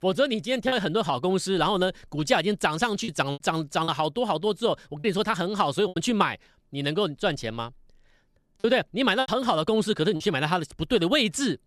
否则你今天挑很多好公司，然后呢，股价已经涨上去，涨涨涨了好多好多之后，我跟你说它很好，所以我们去买，你能够赚钱吗？对不对？你买到很好的公司，可是你去买到它的不对的位置